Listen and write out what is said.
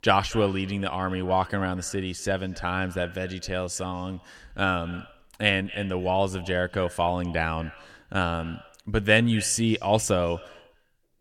Joshua leading the army walking around the city seven times, that Veggie Tales song, um, and and the walls of Jericho falling down. Um, but then you see also